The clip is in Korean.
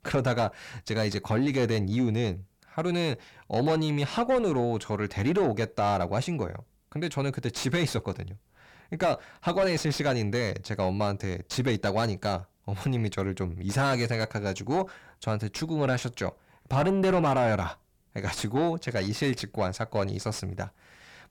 그러다가 제가 이제 걸리게 된 이유는 하루는 어머님이 학원으로 저를 데리러 오겠다라고 하신 거예요. 근데 저는 그때 집에 있었거든요. 그러니까 학원에 있을 시간인데 제가 엄마한테 집에 있다고 하니까 어머님이 저를 좀 이상하게 생각해가지고 저한테 추궁을 하셨죠. 바른 대로 말하여라. 해가지고 제가 이 실직고한 사건이 있었습니다.